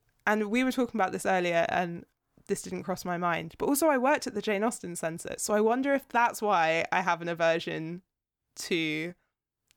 and we were talking about this earlier, and this didn't cross my mind. But also, I worked at the Jane Austen Centre, so I wonder if that's why I have an aversion to